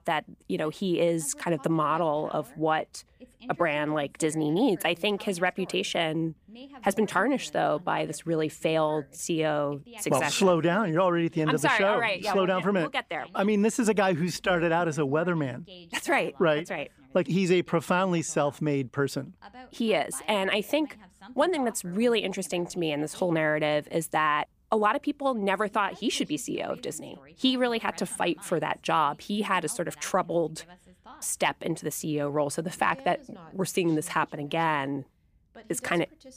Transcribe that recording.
that, you know, he is kind of the model of what a brand like Disney needs. I think his reputation. Has been tarnished though by this really failed CEO success. Well, slow down. You're already at the end I'm of sorry. the show. All right. yeah, slow we'll down get, for a minute. We'll get there. I mean, this is a guy who started out as a weatherman. That's right. Right. That's right. Like, he's a profoundly self made person. He is. And I think one thing that's really interesting to me in this whole narrative is that a lot of people never thought he should be CEO of Disney. He really had to fight for that job. He had a sort of troubled step into the CEO role. So the fact that we're seeing this happen again is kind of.